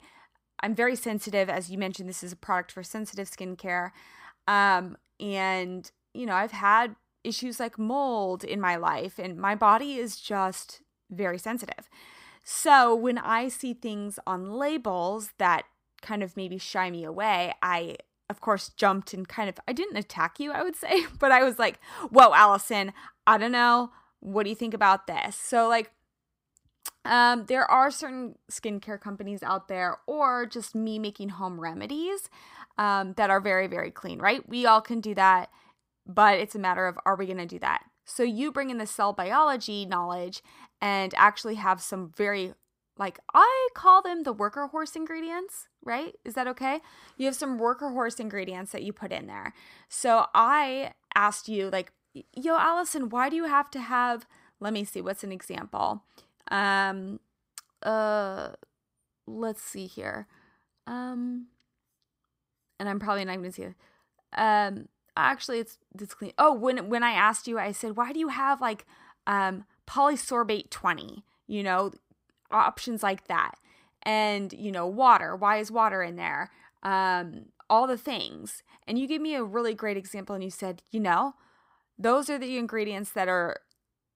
I'm very sensitive. As you mentioned, this is a product for sensitive skincare, um, and you know, I've had issues like mold in my life, and my body is just. Very sensitive. So when I see things on labels that kind of maybe shy me away, I of course jumped and kind of, I didn't attack you, I would say, but I was like, whoa, Allison, I don't know. What do you think about this? So, like, um, there are certain skincare companies out there or just me making home remedies um, that are very, very clean, right? We all can do that, but it's a matter of, are we going to do that? So you bring in the cell biology knowledge. And actually, have some very, like I call them the worker horse ingredients, right? Is that okay? You have some worker horse ingredients that you put in there. So I asked you, like, yo, Allison, why do you have to have? Let me see. What's an example? Um, uh, let's see here. Um, and I'm probably not going to see. It. Um, actually, it's it's clean. Oh, when when I asked you, I said, why do you have like? Um, Polysorbate 20, you know, options like that. And, you know, water, why is water in there? Um, all the things. And you gave me a really great example and you said, you know, those are the ingredients that are